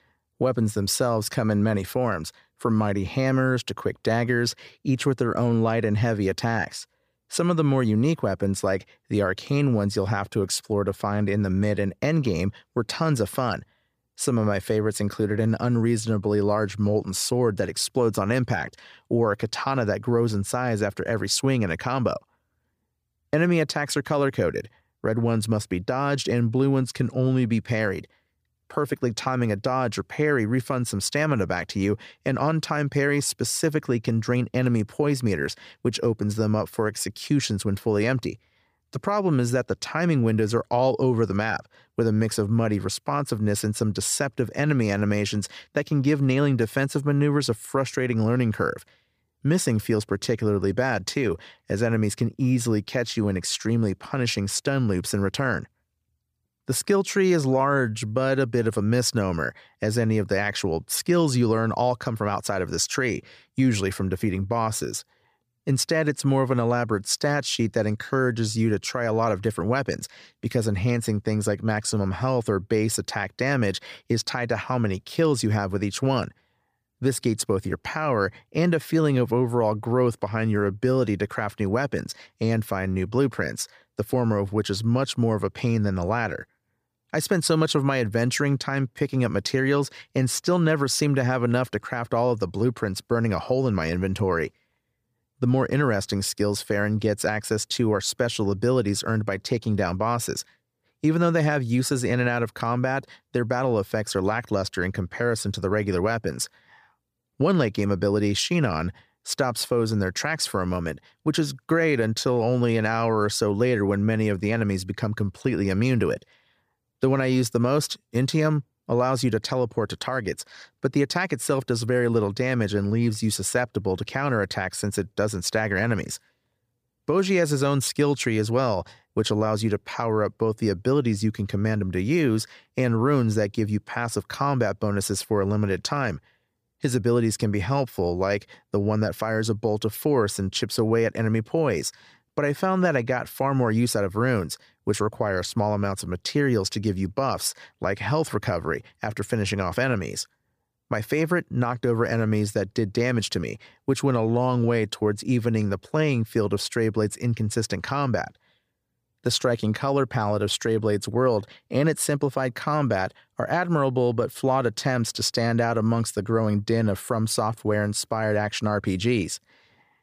Weapons themselves come in many forms from mighty hammers to quick daggers, each with their own light and heavy attacks. Some of the more unique weapons, like the arcane ones you'll have to explore to find in the mid and end game, were tons of fun. Some of my favorites included an unreasonably large molten sword that explodes on impact, or a katana that grows in size after every swing in a combo. Enemy attacks are color coded red ones must be dodged, and blue ones can only be parried. Perfectly timing a dodge or parry refunds some stamina back to you, and on time parries specifically can drain enemy poise meters, which opens them up for executions when fully empty. The problem is that the timing windows are all over the map, with a mix of muddy responsiveness and some deceptive enemy animations that can give nailing defensive maneuvers a frustrating learning curve. Missing feels particularly bad, too, as enemies can easily catch you in extremely punishing stun loops in return. The skill tree is large, but a bit of a misnomer, as any of the actual skills you learn all come from outside of this tree, usually from defeating bosses. Instead, it's more of an elaborate stat sheet that encourages you to try a lot of different weapons, because enhancing things like maximum health or base attack damage is tied to how many kills you have with each one. This gates both your power and a feeling of overall growth behind your ability to craft new weapons and find new blueprints, the former of which is much more of a pain than the latter. I spent so much of my adventuring time picking up materials and still never seem to have enough to craft all of the blueprints burning a hole in my inventory. The more interesting skills Farron gets access to are special abilities earned by taking down bosses. Even though they have uses in and out of combat, their battle effects are lackluster in comparison to the regular weapons. One late-game ability, Sheenon, stops foes in their tracks for a moment, which is great until only an hour or so later when many of the enemies become completely immune to it. The one I use the most, Intium, allows you to teleport to targets, but the attack itself does very little damage and leaves you susceptible to counterattacks since it doesn't stagger enemies. Boji has his own skill tree as well, which allows you to power up both the abilities you can command him to use and runes that give you passive combat bonuses for a limited time. His abilities can be helpful, like the one that fires a bolt of force and chips away at enemy poise but i found that i got far more use out of runes which require small amounts of materials to give you buffs like health recovery after finishing off enemies my favorite knocked over enemies that did damage to me which went a long way towards evening the playing field of strayblade's inconsistent combat the striking color palette of strayblade's world and its simplified combat are admirable but flawed attempts to stand out amongst the growing din of from software inspired action rpgs